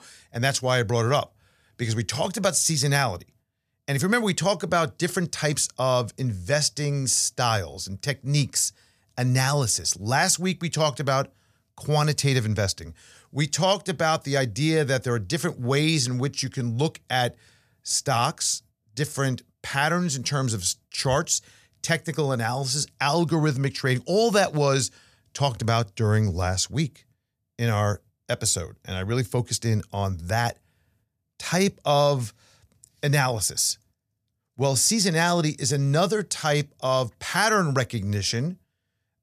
and that's why I brought it up, because we talked about seasonality, and if you remember, we talk about different types of investing styles and techniques, analysis. Last week we talked about Quantitative investing. We talked about the idea that there are different ways in which you can look at stocks, different patterns in terms of charts, technical analysis, algorithmic trading. All that was talked about during last week in our episode. And I really focused in on that type of analysis. Well, seasonality is another type of pattern recognition